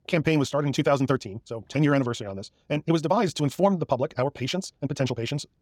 campaign was started in 2013, so 10 year anniversary on this. And it was devised to inform the public, our patients and potential patients,